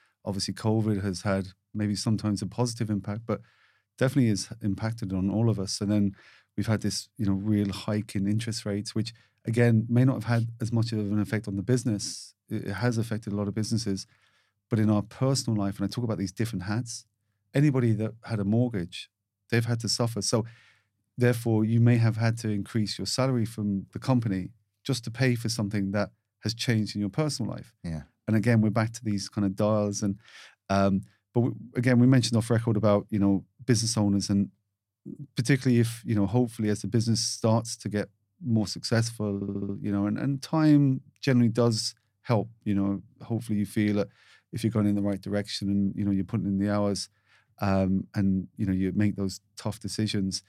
obviously COVID has had maybe sometimes a positive impact, but definitely has impacted on all of us. And then we've had this, you know, real hike in interest rates, which again may not have had as much of an effect on the business. It has affected a lot of businesses, but in our personal life, and I talk about these different hats. Anybody that had a mortgage, they've had to suffer. So therefore you may have had to increase your salary from the company just to pay for something that has changed in your personal life. Yeah, And again, we're back to these kind of dials and, um, but we, again, we mentioned off record about, you know, business owners and particularly if, you know, hopefully as the business starts to get more successful, you know, and, and time generally does help, you know, hopefully you feel that if you're going in the right direction and, you know, you're putting in the hours, um, and you know, you make those tough decisions.